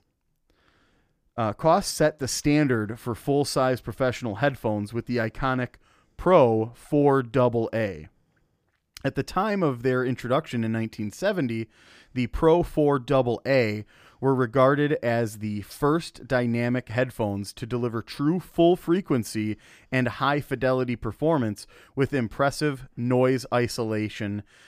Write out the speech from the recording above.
Uh, Koss set the standard for full size professional headphones with the iconic Pro 4AA. At the time of their introduction in 1970, the Pro 4 AA were regarded as the first dynamic headphones to deliver true full frequency and high fidelity performance with impressive noise isolation